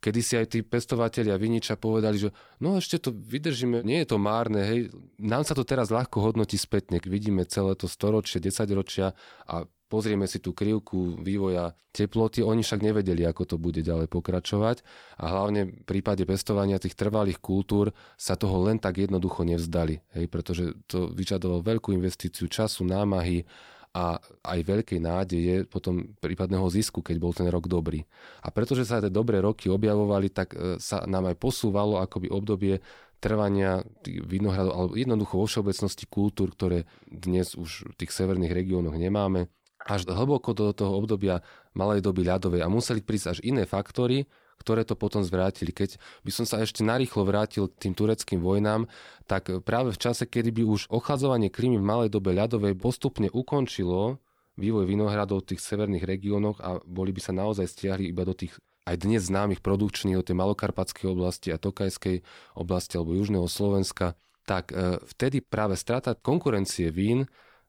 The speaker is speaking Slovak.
Kedy si aj tí a Viniča povedali, že no ešte to vydržíme, nie je to márne, hej. Nám sa to teraz ľahko hodnotí spätne, keď vidíme celé to storočie, desaťročia a pozrieme si tú krivku vývoja teploty, oni však nevedeli, ako to bude ďalej pokračovať a hlavne v prípade pestovania tých trvalých kultúr sa toho len tak jednoducho nevzdali, hej. pretože to vyžadovalo veľkú investíciu času, námahy, a aj veľkej nádeje potom prípadného zisku, keď bol ten rok dobrý. A pretože sa aj tie dobré roky objavovali, tak sa nám aj posúvalo akoby obdobie trvania tých vinohradov, alebo jednoducho vo všeobecnosti kultúr, ktoré dnes už v tých severných regiónoch nemáme, až hlboko do toho obdobia malej doby ľadovej a museli prísť až iné faktory, ktoré to potom zvrátili. Keď by som sa ešte narýchlo vrátil k tým tureckým vojnám, tak práve v čase, kedy by už ocházovanie krímy v malej dobe ľadovej postupne ukončilo vývoj vinohradov v tých severných regiónoch a boli by sa naozaj stiahli iba do tých aj dnes známych produkčných, do tej malokarpatskej oblasti a tokajskej oblasti alebo južného Slovenska, tak vtedy práve strata konkurencie vín